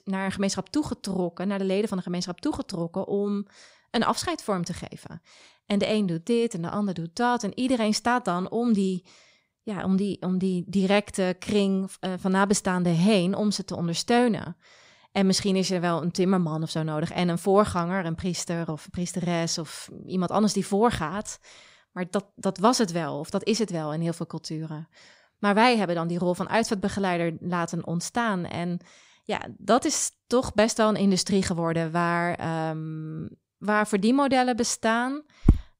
naar een gemeenschap toegetrokken... naar de leden van de gemeenschap toegetrokken... om een vorm te geven. En de een doet dit, en de ander doet dat. En iedereen staat dan om die, ja, om die, om die directe kring uh, van nabestaanden heen... om ze te ondersteunen. En misschien is er wel een timmerman of zo nodig. En een voorganger, een priester of een priesteres of iemand anders die voorgaat. Maar dat, dat was het wel. Of dat is het wel in heel veel culturen. Maar wij hebben dan die rol van uitvaartbegeleider laten ontstaan. En ja, dat is toch best wel een industrie geworden. Waar voor um, waar die modellen bestaan